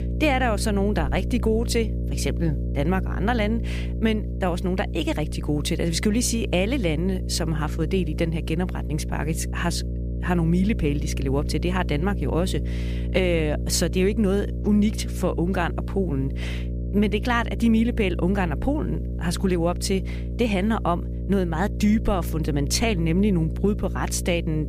Det er der jo så nogen, der er rigtig gode til, f.eks. Danmark og andre lande, men der er også nogen, der ikke er rigtig gode til det. Altså, vi skal jo lige sige, at alle lande, som har fået del i den her genopretningspakke, har har nogle milepæle, de skal leve op til. Det har Danmark jo også. Så det er jo ikke noget unikt for Ungarn og Polen. Men det er klart, at de milepæle, Ungarn og Polen har skulle leve op til, det handler om noget meget dybere og fundamentalt, nemlig nogle brud på retsstaten,